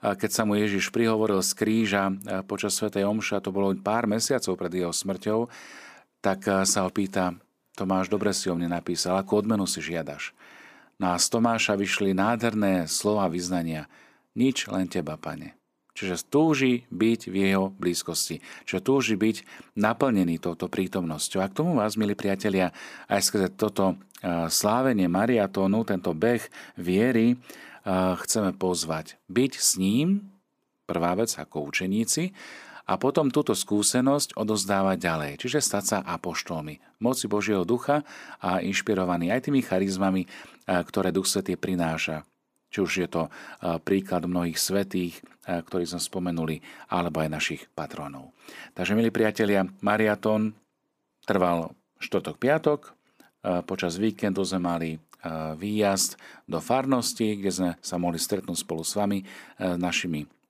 keď sa mu Ježiš prihovoril z kríža počas svätej Omša, to bolo pár mesiacov pred jeho smrťou, tak sa ho pýta, Tomáš, dobre si o mne napísal, ako odmenu si žiadaš. Na no z Tomáša vyšli nádherné slova vyznania. Nič len teba, pane. Čiže túži byť v jeho blízkosti. Čiže túži byť naplnený touto prítomnosťou. A k tomu vás, milí priatelia, aj skrze toto slávenie mariatónu, tento beh viery, chceme pozvať byť s ním, prvá vec ako učeníci, a potom túto skúsenosť odozdávať ďalej, čiže stať sa apoštolmi. Moci Božieho ducha a inšpirovaní aj tými charizmami, ktoré Duch Svetie prináša. Či už je to príklad mnohých svetých, ktorí sme spomenuli, alebo aj našich patronov. Takže, milí priatelia, Mariatón trval štotok piatok. Počas víkendu sme mali výjazd do Farnosti, kde sme sa mohli stretnúť spolu s vami, našimi